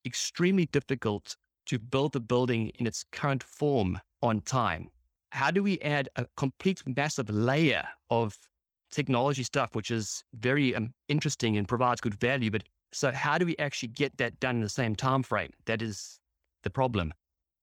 extremely difficult to build a building in its current form on time. How do we add a complete massive layer of technology stuff, which is very interesting and provides good value? But so, how do we actually get that done in the same timeframe? That is the problem.